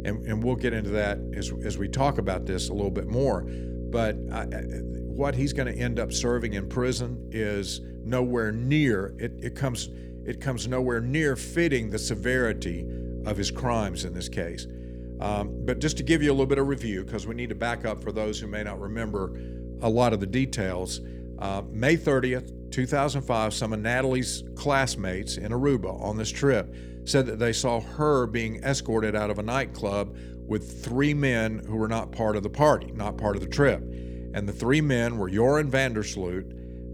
And, and we'll get into that as, as we talk about this a little bit more. But I, what he's going to end up serving in prison is nowhere near, it, it, comes, it comes nowhere near fitting the severity. Of his crimes in this case. Um, but just to give you a little bit of review, because we need to back up for those who may not remember a lot of the details. Uh, may 30th, 2005, some of Natalie's classmates in Aruba on this trip said that they saw her being escorted out of a nightclub with three men who were not part of the party, not part of the trip. And the three men were Joran Vandersloot